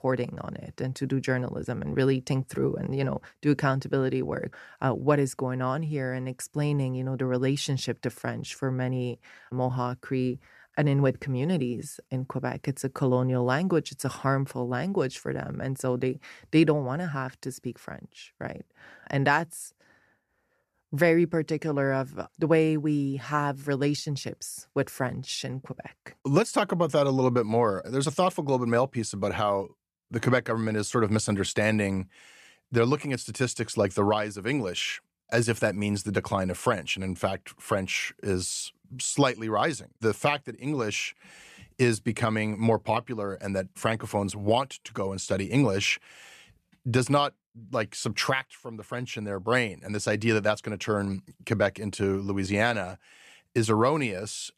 on it and to do journalism and really think through and you know do accountability work uh, what is going on here and explaining you know the relationship to french for many mohawk cree and in with communities in Quebec, it's a colonial language. It's a harmful language for them, and so they they don't want to have to speak French, right? And that's very particular of the way we have relationships with French in Quebec. Let's talk about that a little bit more. There's a thoughtful Globe and Mail piece about how the Quebec government is sort of misunderstanding. They're looking at statistics like the rise of English as if that means the decline of French, and in fact, French is. Slightly rising. The fact that English is becoming more popular and that Francophones want to go and study English does not like subtract from the French in their brain. And this idea that that's going to turn Quebec into Louisiana is erroneous.